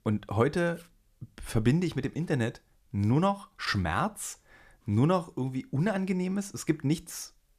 Und heute verbinde ich mit dem Internet nur noch Schmerz, nur noch irgendwie Unangenehmes. Es gibt nichts